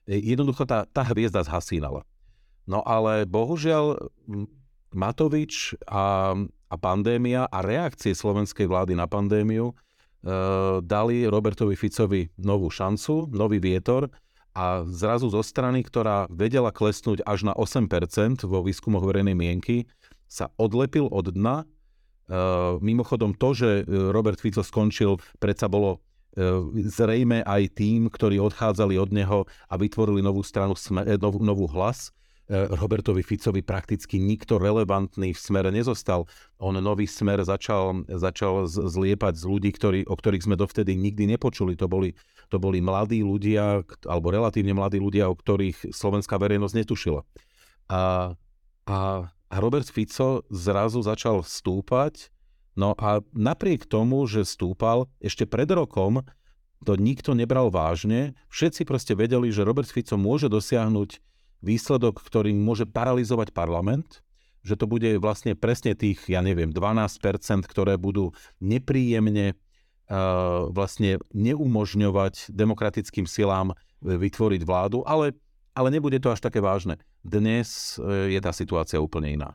Jednoducho tá, tá hviezda zhasínala. No ale bohužiaľ Matovič a, a pandémia a reakcie slovenskej vlády na pandémiu e, dali Robertovi Ficovi novú šancu, nový vietor. A zrazu zo strany, ktorá vedela klesnúť až na 8% vo výskumoch verejnej mienky, sa odlepil od dna. Mimochodom, to, že Robert Fico skončil, predsa bolo zrejme aj tým, ktorí odchádzali od neho a vytvorili novú stranu, novú hlas. Robertovi Ficovi prakticky nikto relevantný v smere nezostal. On nový smer začal, začal zliepať z ľudí, ktorí, o ktorých sme dovtedy nikdy nepočuli. To boli, to boli mladí ľudia, alebo relatívne mladí ľudia, o ktorých slovenská verejnosť netušila. A, a, a Robert Fico zrazu začal stúpať, no a napriek tomu, že stúpal, ešte pred rokom to nikto nebral vážne, všetci proste vedeli, že Robert Fico môže dosiahnuť výsledok, ktorý môže paralizovať parlament, že to bude vlastne presne tých, ja neviem, 12%, ktoré budú nepríjemne e, vlastne neumožňovať demokratickým silám vytvoriť vládu, ale, ale nebude to až také vážne. Dnes je tá situácia úplne iná.